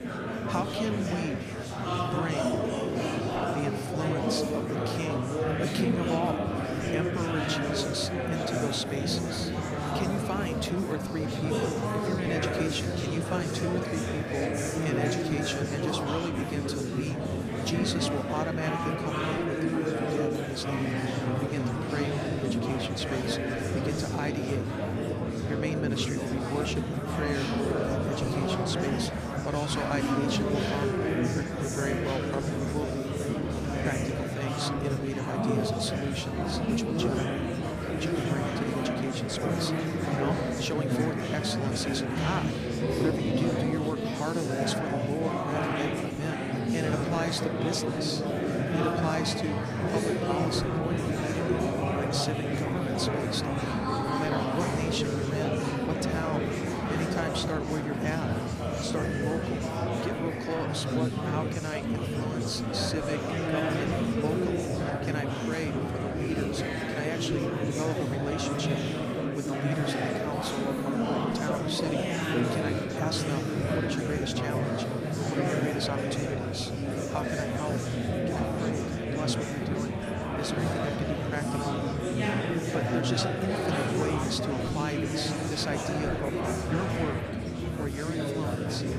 how can we bring the influence of the King, the King of all, Emperor Jesus into those spaces? Can you find two or three people? If you're in education, can you find two or three people in education and just really begin to meet? Jesus will automatically come and meet with you if you gather in his name. Begin to pray over the education space, begin to ideate. Your main ministry will be worship and prayer over that education space, but also ideation will come. There, there very well probably will be practical things, innovative ideas, and solutions which will generate. Which you can bring into the education space, you know, showing forth the excellencies of God. Whatever you do, do your work heartily as for the Lord rather than for men. And it applies to business, it applies to public policy. Boy, do we need it in like civic government space, don't we? No matter what nation you're in, what town, many times start where you're at, start local, get real close. What? How can I influence civic government locally? Can I pray for the leaders? Can I actually develop a relationship with the leaders and the council of my local town or city? And can I ask them, what is your greatest challenge? What are your greatest opportunities? How can I help? Can I pray? Can I bless what you're doing? Is there anything I can do practically? But there's just infinite ways to apply this this idea of your work or your influence.